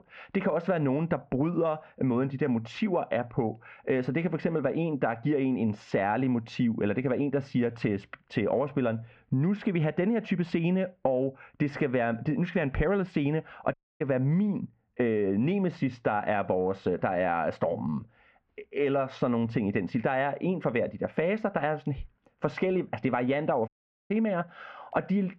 Det kan også være nogen, der bryder måden, de der motiver er på. Så det kan for eksempel være en, der giver en en særlig motiv, eller det kan være en, der siger til, til overspilleren, nu skal vi have den her type scene, og det skal være, nu skal en parallel scene, og skal være min øh, nemesis, der er, vores, der er stormen. Eller sådan nogle ting i den stil. Der er en for hver af de der faser, der er sådan forskellige, altså det er varianter over temaer, og de